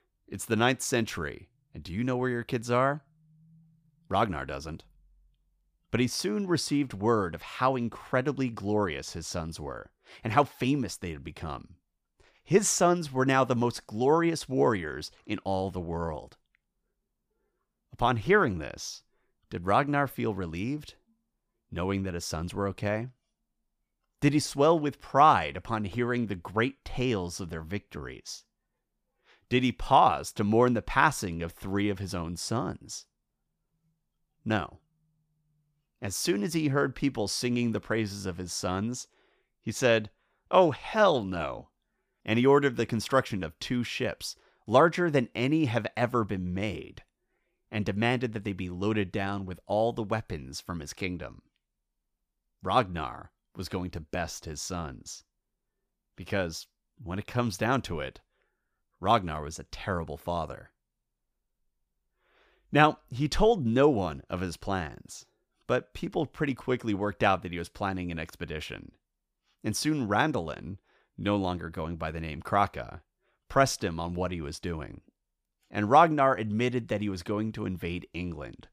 it's the ninth century and do you know where your kids are ragnar doesn't but he soon received word of how incredibly glorious his sons were and how famous they had become. His sons were now the most glorious warriors in all the world. Upon hearing this, did Ragnar feel relieved, knowing that his sons were okay? Did he swell with pride upon hearing the great tales of their victories? Did he pause to mourn the passing of three of his own sons? No. As soon as he heard people singing the praises of his sons, he said, Oh, hell no! and he ordered the construction of two ships larger than any have ever been made and demanded that they be loaded down with all the weapons from his kingdom ragnar was going to best his sons. because when it comes down to it ragnar was a terrible father now he told no one of his plans but people pretty quickly worked out that he was planning an expedition and soon randolin. No longer going by the name Kraka, pressed him on what he was doing. And Ragnar admitted that he was going to invade England